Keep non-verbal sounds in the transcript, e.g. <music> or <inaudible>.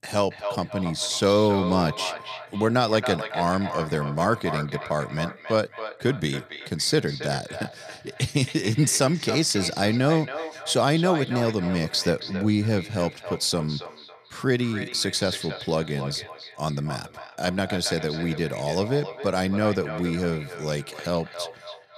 help companies so much. We're not like an arm of their marketing department, but could be considered that. <laughs> in some cases, I know. So, I know with Nail the Mix that we have helped put some pretty successful plugins on the map i'm not going to say that we did all of it but i know that we have like helped